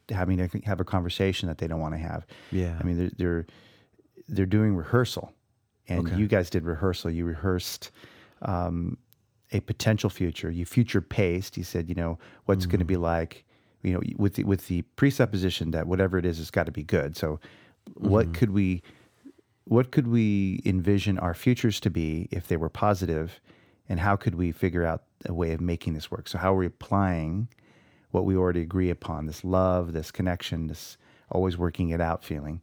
having to have a conversation that they don't want to have yeah i mean they're they're they're doing rehearsal and okay. you guys did rehearsal you rehearsed um, a potential future you future paced you said you know what's mm. going to be like you know with the, with the presupposition that whatever it is it's got to be good so mm. what could we what could we envision our futures to be if they were positive and how could we figure out a way of making this work so how are we applying what we already agree upon this love this connection this always working it out feeling